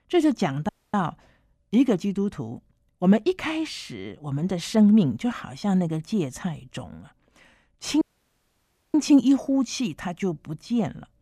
这就讲到一个基督徒。我们一开始，我们的生命就好像那个芥菜种了，轻轻一呼气，它就不见